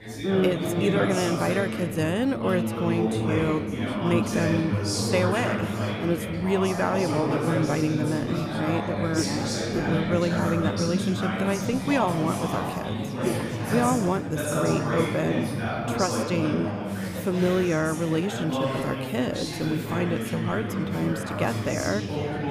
it's either going to invite our kids in or it's going to make them stay away and it's really valuable that we're inviting them in right that we're yeah, that yeah we're really having that relationship that i think we all want with our kids yeah we all want this great open trusting familiar relationship with our kids and we find it so hard sometimes to get there